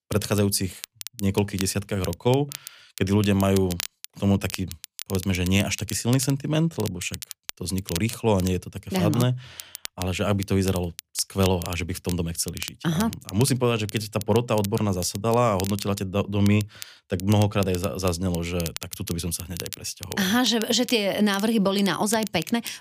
predchádzajúcich niekoľkých desiatkách rokov, kedy ľudia majú k tomu taký, povedzme, že nie až taký silný sentiment, lebo však to vzniklo rýchlo a nie je to také fadné ale že aby to vyzeralo skvelo a že by v tom dome chceli žiť. Aha. A musím povedať, že keď tá porota odborná zasadala a hodnotila tie domy, tak mnohokrát aj zaznelo, že tak tuto by som sa hneď aj presťahoval. Aha, že, že, tie návrhy boli naozaj pekné.